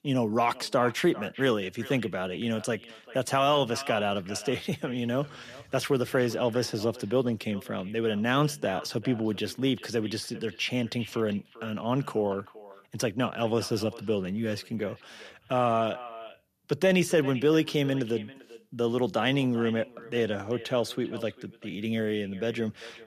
you know, rock star treatment really if you think about it. You know, it's like that's how Elvis got out of the stadium, you know. That's where the phrase Elvis has left the building came from. They would announce that so people would just leave cuz they would just they're chanting for an an encore. It's like, "No, Elvis has left the building. You guys can go." Uh but then he said when billy came into the the little dining room it, they had a hotel suite with like the, the eating area and the bedroom